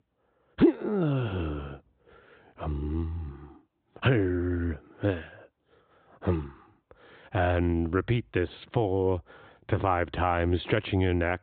And repeat this four to five times, stretching your